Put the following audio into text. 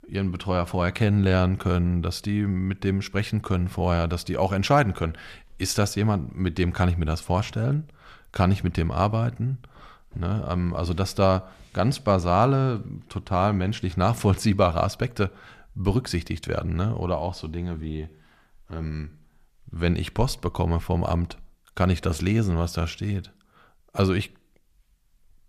ihren Betreuer vorher kennenlernen können, dass die mit dem sprechen können vorher, dass die auch entscheiden können. Ist das jemand, mit dem kann ich mir das vorstellen? Kann ich mit dem arbeiten? Ne? Also dass da ganz basale, total menschlich nachvollziehbare Aspekte, Berücksichtigt werden, ne? oder auch so Dinge wie, ähm, wenn ich Post bekomme vom Amt, kann ich das lesen, was da steht? Also, ich